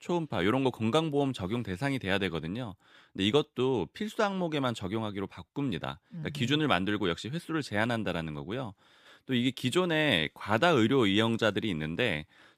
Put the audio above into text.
이런 거 건강보험 적용 대상이 돼야 되거든요. 근데 이것도 필수 항목에만 적용하기로 바꿉니다. 기준을 만들고 역시 횟수를 제한한다라는 거고요. 또 이게 기존에 과다 의료 이용자들이 있는데